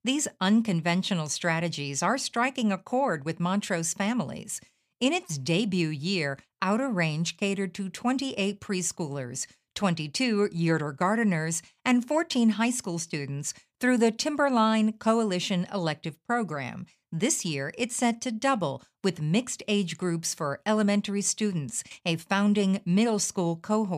These unconventional strategies are striking a chord with Montrose families. In its debut year, Outer Range catered to 28 preschoolers. 22 yearter gardeners and 14 high school students through the Timberline Coalition elective program. This year, it's set to double with mixed age groups for elementary students, a founding middle school